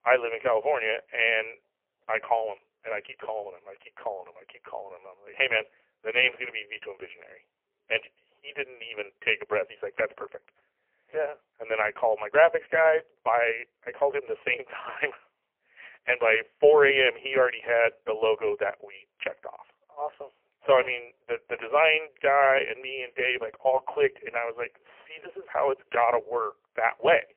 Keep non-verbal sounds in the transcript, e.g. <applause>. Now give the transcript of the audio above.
i live in california and i call him and i keep calling him i keep calling him i keep calling him i'm like hey man the name's going to be v2 and visionary and he didn't even take a breath he's like that's perfect yeah and then i called my graphics guy by i called him the same time <laughs> and by 4 a.m he already had the logo that we checked off awesome so I mean, the the design guy and me and Dave like all clicked, and I was like, "See, this is how it's got to work that way."